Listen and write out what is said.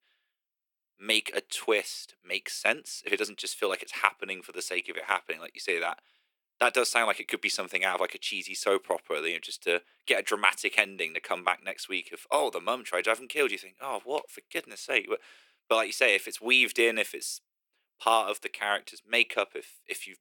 make a twist make sense if it doesn't just feel like it's happening for the sake of it happening like you say that that does sound like it could be something out of like a cheesy soap opera, you know, just to get a dramatic ending to come back next week. Of oh, the mum tried driving killed. You think oh, what for goodness sake? But but like you say, if it's weaved in, if it's part of the character's makeup, if if you've